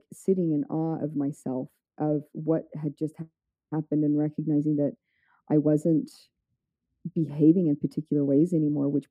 sitting in awe of myself, of what had just happened, and recognizing that I wasn't behaving in particular ways anymore, which